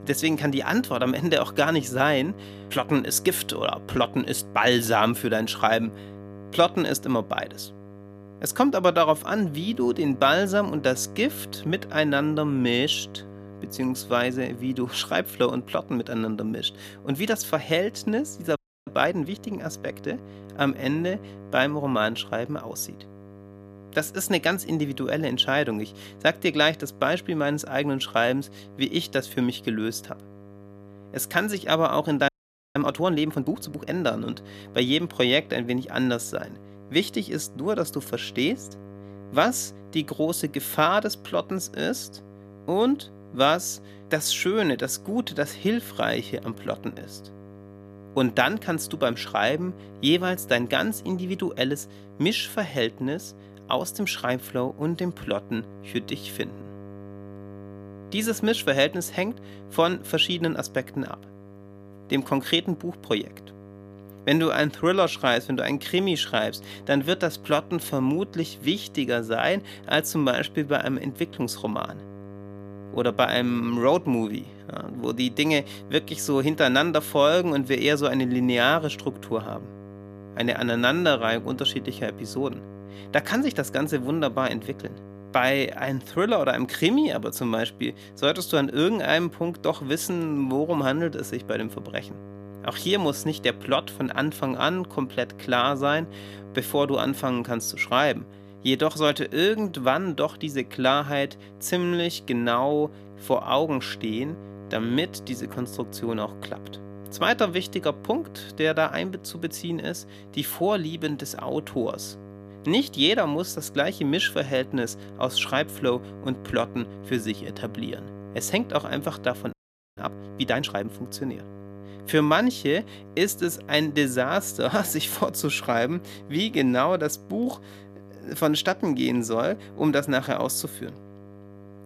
deswegen kann die Antwort am Ende auch gar nicht sein. Plotten ist Gift oder Plotten ist Balsam für dein Schreiben. Plotten ist immer beides. Es kommt aber darauf an, wie du den Balsam und das Gift miteinander mischt, bzw. wie du Schreibflow und Plotten miteinander mischt und wie das Verhältnis dieser beiden wichtigen Aspekte am Ende beim Romanschreiben aussieht. Das ist eine ganz individuelle Entscheidung. Ich sage dir gleich das Beispiel meines eigenen Schreibens, wie ich das für mich gelöst habe. Es kann sich aber auch in deinem Autorenleben von Buch zu Buch ändern und bei jedem Projekt ein wenig anders sein. Wichtig ist nur, dass du verstehst, was die große Gefahr des Plottens ist und was das Schöne, das Gute, das Hilfreiche am Plotten ist. Und dann kannst du beim Schreiben jeweils dein ganz individuelles Mischverhältnis aus dem Schreibflow und dem Plotten für dich finden. Dieses Mischverhältnis hängt von verschiedenen Aspekten ab. Dem konkreten Buchprojekt. Wenn du einen Thriller schreibst, wenn du einen Krimi schreibst, dann wird das Plotten vermutlich wichtiger sein als zum Beispiel bei einem Entwicklungsroman oder bei einem Roadmovie, ja, wo die Dinge wirklich so hintereinander folgen und wir eher so eine lineare Struktur haben, eine Aneinanderreihung unterschiedlicher Episoden. Da kann sich das Ganze wunderbar entwickeln. Bei einem Thriller oder einem Krimi aber zum Beispiel solltest du an irgendeinem Punkt doch wissen, worum handelt es sich bei dem Verbrechen. Auch hier muss nicht der Plot von Anfang an komplett klar sein, bevor du anfangen kannst zu schreiben. Jedoch sollte irgendwann doch diese Klarheit ziemlich genau vor Augen stehen, damit diese Konstruktion auch klappt. Zweiter wichtiger Punkt, der da einzubeziehen ist, die Vorlieben des Autors. Nicht jeder muss das gleiche Mischverhältnis aus Schreibflow und Plotten für sich etablieren. Es hängt auch einfach davon ab, wie dein Schreiben funktioniert. Für manche ist es ein Desaster, sich vorzuschreiben, wie genau das Buch vonstatten gehen soll, um das nachher auszuführen.